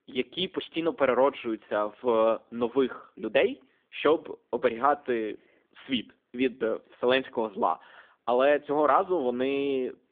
які постійно перероджуються в нових людей, щоб оберігати. Світ від вселенського зла. Але цього разу вони